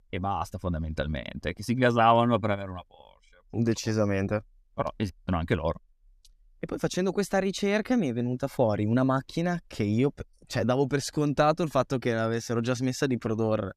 e basta, fondamentalmente, che si gasavano per avere una Porsche. Decisamente, però esistono anche loro. E poi facendo questa ricerca, mi è venuta fuori una macchina che io. Cioè, davo per scontato il fatto che l'avessero già smessa di produrre.